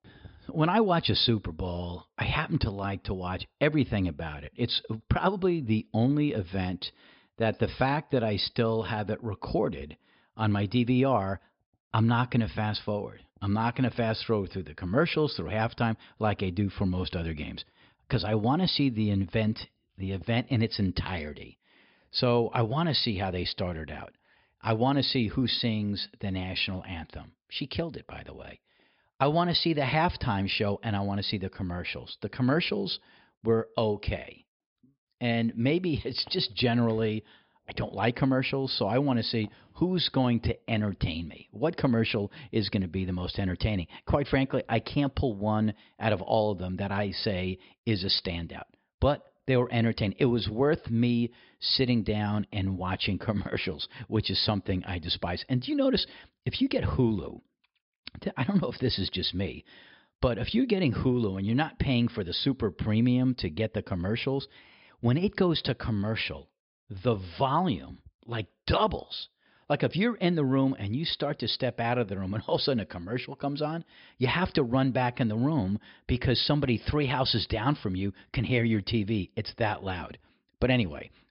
when i watch a super bowl i happen to like to watch everything about it it's probably the only event that the fact that i still have it recorded on my dvr i'm not going to fast forward i'm not going to fast forward through the commercials through halftime like i do for most other games because i want to see the event the event in its entirety so i want to see how they started out i want to see who sings the national anthem she killed it, by the way. I want to see the halftime show and I want to see the commercials. The commercials were okay. And maybe it's just generally, I don't like commercials. So I want to see who's going to entertain me. What commercial is going to be the most entertaining? Quite frankly, I can't pull one out of all of them that I say is a standout. But they were entertained it was worth me sitting down and watching commercials which is something i despise and do you notice if you get hulu i don't know if this is just me but if you're getting hulu and you're not paying for the super premium to get the commercials when it goes to commercial the volume like doubles like if you're in the room and you start to step out of the room, and all of a sudden a commercial comes on, you have to run back in the room because somebody three houses down from you can hear your TV. It's that loud. But anyway,